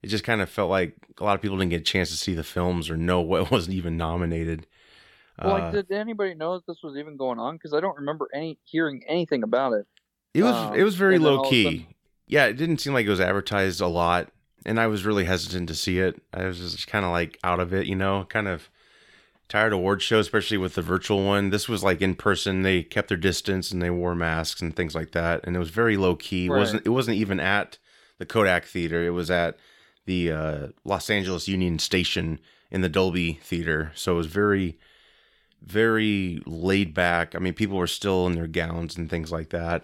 it just kinda of felt like a lot of people didn't get a chance to see the films or know what wasn't even nominated. Well, uh, like, did anybody know that this was even going on? Because I don't remember any hearing anything about it. It was it was very um, low key. Yeah, it didn't seem like it was advertised a lot and I was really hesitant to see it. I was just kinda of like out of it, you know, kind of tired award show especially with the virtual one this was like in person they kept their distance and they wore masks and things like that and it was very low key right. it wasn't it wasn't even at the Kodak theater it was at the uh Los Angeles Union Station in the Dolby Theater so it was very very laid back i mean people were still in their gowns and things like that